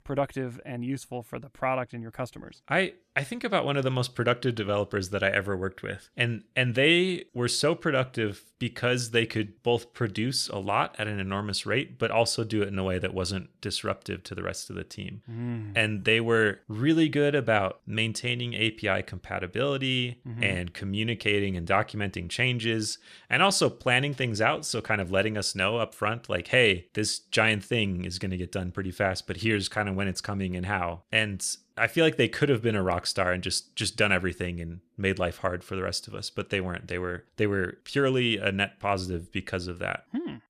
productive and useful for the product and your customers. I I think about one of the most productive developers that I ever worked with and and they were so productive because they could both produce a lot at an enormous rate but also do it in a way that wasn't disruptive to the rest of the team. Mm. And they were really good about maintaining API compatibility mm-hmm. and communicating and documenting changes and also planning things out so kind of letting us know up front like hey this giant thing is going to get done pretty fast but here's kind of when it's coming and how. And i feel like they could have been a rock star and just, just done everything and made life hard for the rest of us but they weren't they were they were purely a net positive because of that hmm.